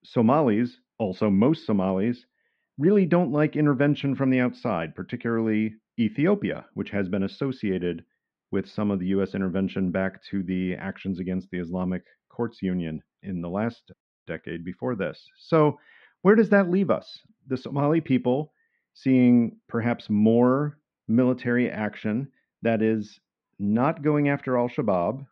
Somalis, also most Somalis, really don't like intervention from the outside, particularly Ethiopia, which has been associated with some of the U.S. intervention back to the actions against the Islamic Courts Union in the last decade before this. So, where does that leave us? The Somali people. Seeing perhaps more military action that is not going after al-Shabaab,